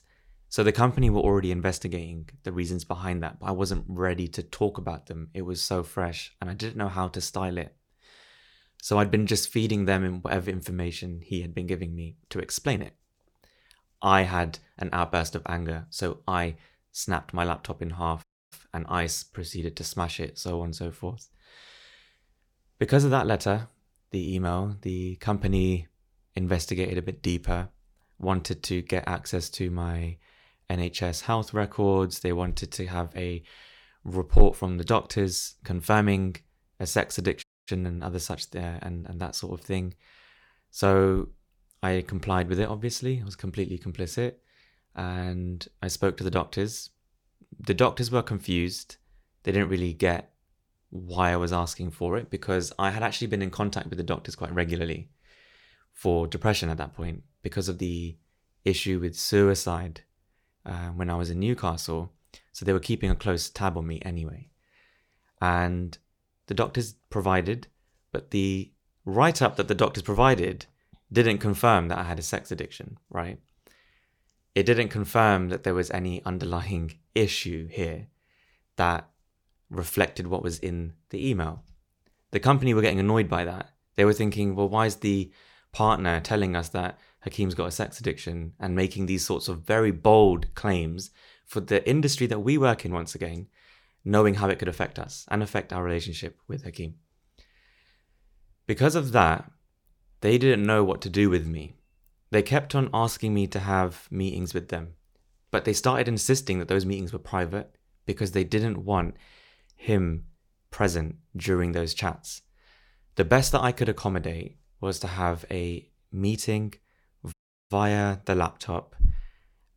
So, the company were already investigating the reasons behind that, but I wasn't ready to talk about them. It was so fresh and I didn't know how to style it. So, I'd been just feeding them in whatever information he had been giving me to explain it. I had an outburst of anger, so I snapped my laptop in half and I proceeded to smash it, so on and so forth. Because of that letter, the email, the company investigated a bit deeper. Wanted to get access to my NHS health records. They wanted to have a report from the doctors confirming a sex addiction and other such yeah, and and that sort of thing. So I complied with it. Obviously, I was completely complicit, and I spoke to the doctors. The doctors were confused. They didn't really get. Why I was asking for it because I had actually been in contact with the doctors quite regularly for depression at that point because of the issue with suicide uh, when I was in Newcastle. So they were keeping a close tab on me anyway. And the doctors provided, but the write up that the doctors provided didn't confirm that I had a sex addiction, right? It didn't confirm that there was any underlying issue here that. Reflected what was in the email. The company were getting annoyed by that. They were thinking, well, why is the partner telling us that Hakeem's got a sex addiction and making these sorts of very bold claims for the industry that we work in, once again, knowing how it could affect us and affect our relationship with Hakeem? Because of that, they didn't know what to do with me. They kept on asking me to have meetings with them, but they started insisting that those meetings were private because they didn't want. Him present during those chats. The best that I could accommodate was to have a meeting via the laptop